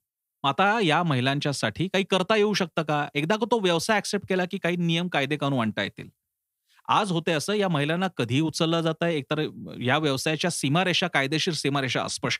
आता या महिलांच्यासाठी काही करता येऊ शकतं का एकदा काई का तो व्यवसाय ऍक्सेप्ट केला की काही नियम कायदे कानून आणता येतील आज होते असं या महिलांना कधीही उचललं जात आहे एकतर या व्यवसायाच्या सीमारेषा कायदेशीर सीमारेषा